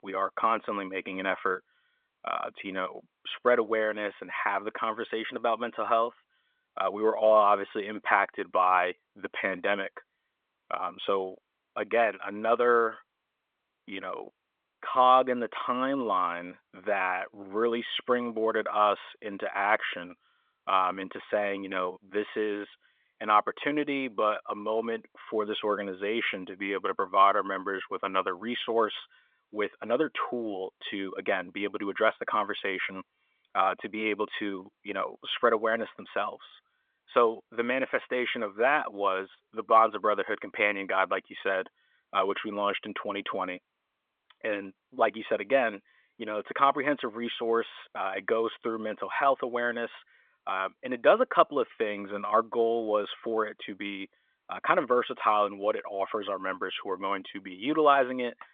we are constantly making an effort uh, to you know spread awareness and have the conversation about mental health, uh, we were all obviously impacted by the pandemic. Um, so again, another, you know. Cog in the timeline that really springboarded us into action, um, into saying, you know, this is an opportunity, but a moment for this organization to be able to provide our members with another resource, with another tool to, again, be able to address the conversation, uh, to be able to, you know, spread awareness themselves. So the manifestation of that was the Bonds of Brotherhood Companion Guide, like you said, uh, which we launched in 2020 and like you said again you know it's a comprehensive resource uh, it goes through mental health awareness um, and it does a couple of things and our goal was for it to be uh, kind of versatile in what it offers our members who are going to be utilizing it